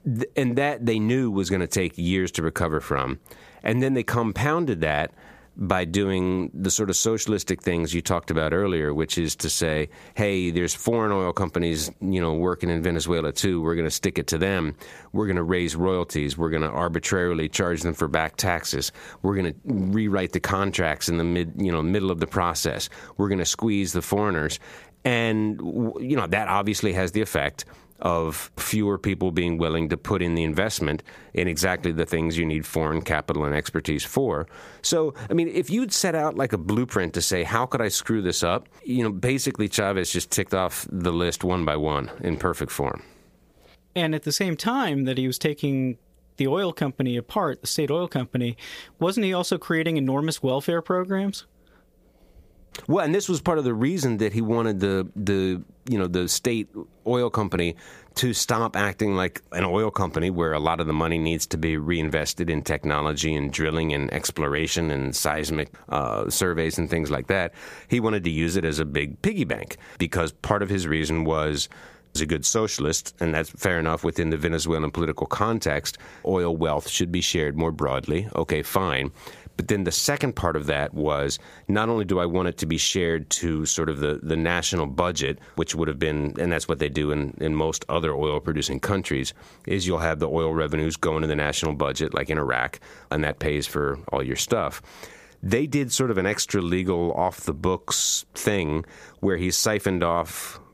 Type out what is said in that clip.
and that they knew was going to take years to recover from and then they compounded that by doing the sort of socialistic things you talked about earlier which is to say hey there's foreign oil companies you know working in venezuela too we're going to stick it to them we're going to raise royalties, we're going to arbitrarily charge them for back taxes, we're going to rewrite the contracts in the mid, you know, middle of the process, we're going to squeeze the foreigners, and you know, that obviously has the effect of fewer people being willing to put in the investment in exactly the things you need foreign capital and expertise for. so, i mean, if you'd set out like a blueprint to say, how could i screw this up? you know, basically chavez just ticked off the list one by one in perfect form. And at the same time that he was taking the oil company apart, the state oil company wasn't he also creating enormous welfare programs? Well, and this was part of the reason that he wanted the the you know the state oil company to stop acting like an oil company where a lot of the money needs to be reinvested in technology and drilling and exploration and seismic uh, surveys and things like that. He wanted to use it as a big piggy bank because part of his reason was. Is a good socialist, and that's fair enough within the Venezuelan political context. Oil wealth should be shared more broadly. Okay, fine. But then the second part of that was not only do I want it to be shared to sort of the, the national budget, which would have been, and that's what they do in, in most other oil producing countries, is you'll have the oil revenues going to the national budget, like in Iraq, and that pays for all your stuff. They did sort of an extra legal, off the books thing where he siphoned off.